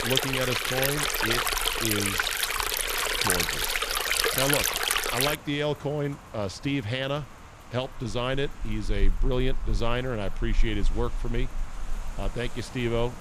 looking at his coin it is gorgeous now look i like the ale coin uh steve hanna helped design it he's a brilliant designer and i appreciate his work for me uh thank you steve